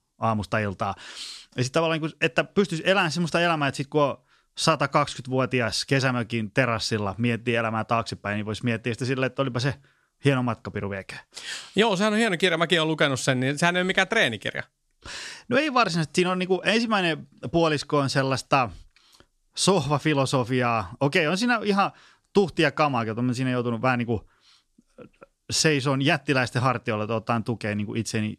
aamusta iltaa. Et sit tavallaan, että pystyisi elämään semmoista elämää, että sit kun on 120-vuotias kesämökin terassilla miettii elämää taaksepäin, niin voisi miettiä sitä silleen, että olipa se hieno matkapiru vieläkään. Joo, sehän on hieno kirja. Mäkin olen lukenut sen, niin sehän ei ole mikään treenikirja. No ei varsinaisesti. Siinä on niin ensimmäinen puolisko on sellaista sohvafilosofiaa. Okei, on siinä ihan tuhtia kamaa, kun siinä joutunut vähän niin seison jättiläisten hartioilla, että ottaen tukea niin itseni